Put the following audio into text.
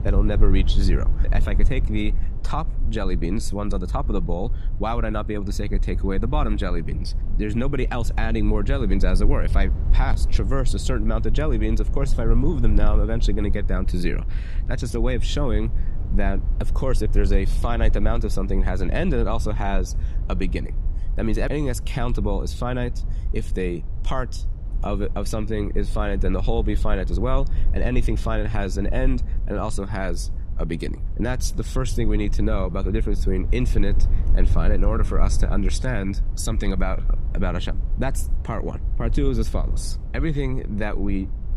that it'll never reach zero. If I could take the top jelly beans, ones on the top of the bowl, why would I not be able to say I could take away the bottom jelly beans? There's nobody else adding more jelly beans as it were. If I pass, traverse a certain amount of jelly beans, of course, if I remove them now, I'm eventually going to get down to zero. That's just a way of showing that, of course, if there's a finite amount of something that has an end and it also has a beginning. That means everything that's countable is finite if the part of it, of something is finite, then the whole be finite as well, and anything finite has an end and it also has a beginning and that's the first thing we need to know about the difference between infinite and finite in order for us to understand something about about Hashem. that's part one part two is as follows: everything that we